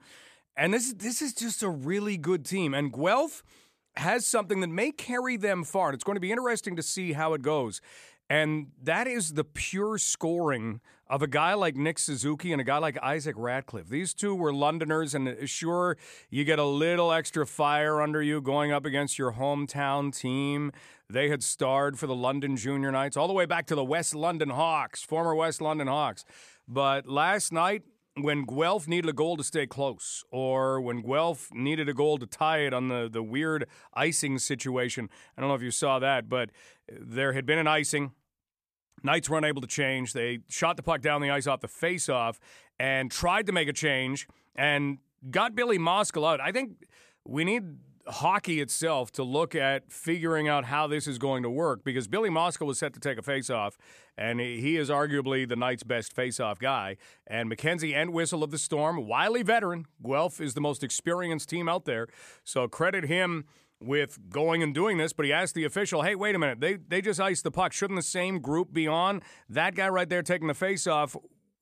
And this is this is just a really good team. And Guelph has something that may carry them far. And it's going to be interesting to see how it goes and that is the pure scoring of a guy like nick suzuki and a guy like isaac radcliffe these two were londoners and sure you get a little extra fire under you going up against your hometown team they had starred for the london junior knights all the way back to the west london hawks former west london hawks but last night when guelph needed a goal to stay close or when guelph needed a goal to tie it on the, the weird icing situation i don't know if you saw that but there had been an icing knights were unable to change they shot the puck down the ice off the face off and tried to make a change and got billy moskal out i think we need hockey itself to look at figuring out how this is going to work because Billy Moscow was set to take a faceoff, and he is arguably the night's best faceoff guy. And McKenzie and Whistle of the Storm, Wiley veteran, Guelph is the most experienced team out there. So credit him with going and doing this, but he asked the official, hey, wait a minute. They they just iced the puck. Shouldn't the same group be on? That guy right there taking the face off